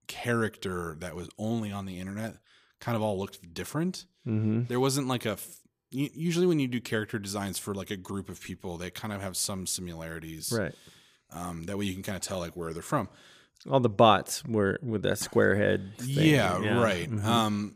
character that was only on the internet kind of all looked different mm-hmm. there wasn't like a f- usually when you do character designs for like a group of people they kind of have some similarities right Um that way you can kind of tell like where they're from all the bots were with that square head thing. Yeah, yeah right mm-hmm. Um